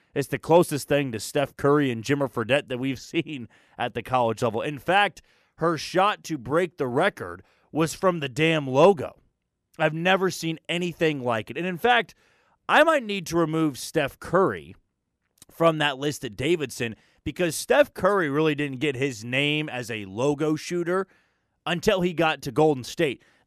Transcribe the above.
It's the closest thing to Steph Curry and Jimmer Fredette that we've seen at the college level. In fact, her shot to break the record was from the damn logo. I've never seen anything like it. And in fact, I might need to remove Steph Curry from that list at Davidson because Steph Curry really didn't get his name as a logo shooter. Until he got to Golden State,